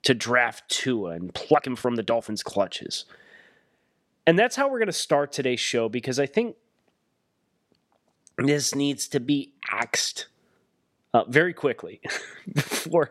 to draft Tua and pluck him from the Dolphins' clutches. And that's how we're going to start today's show because I think this needs to be axed. Uh, very quickly,